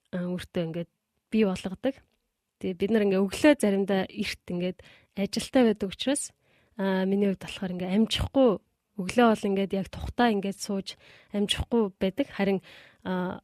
үүртэй ингээд би болгодаг. Тэгээ бид нэр ингээд өглөө заримдаа ихт өртө, ингээд ажилта байдаг учраас а миний үг болохоор ингээд амжихгүй өглөө бол ингээд яг тухта ингээд сууж амжихгүй байдаг. Харин